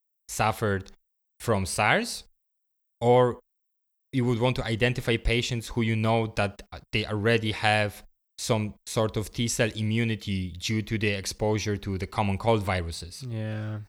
suffered from sars or you would want to identify patients who you know that they already have some sort of t cell immunity due to the exposure to the common cold viruses. yeah.